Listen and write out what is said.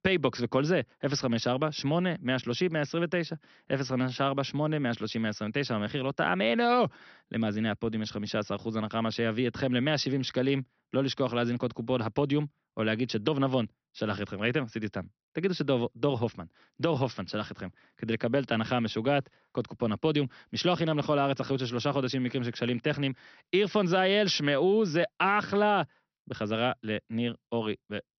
פייבוקס וכל זה, 054-8-130-129, 054-8-130-129, המחיר לא תאמינו. למאזיני הפודיום יש 15% הנחה, מה שיביא אתכם ל-170 שקלים, לא לשכוח להזין קוד קופון הפודיום, או להגיד שדוב נבון שלח אתכם, ראיתם? עשיתי סתם. תגידו שדוב, דור הופמן, דור הופמן שלח אתכם, כדי לקבל את ההנחה המשוגעת, קוד קופון הפודיום, משלוח חינם לכל הארץ, אחריות של שלושה חודשים במקרים של כשלים טכניים, א בחזרה לניר אורי